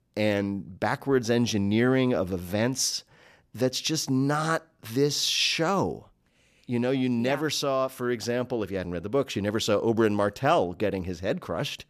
and backwards engineering of events that's just not this show. You know, you never yeah. saw, for example, if you hadn't read the books, you never saw Oberyn Martel getting his head crushed.